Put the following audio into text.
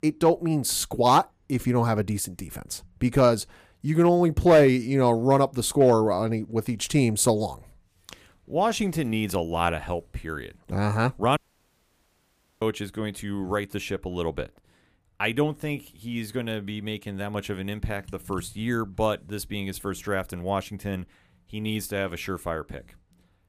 it don't mean squat if you don't have a decent defense because you can only play you know run up the score on e- with each team so long washington needs a lot of help period uh-huh. ron coach is going to right the ship a little bit I don't think he's going to be making that much of an impact the first year, but this being his first draft in Washington, he needs to have a surefire pick.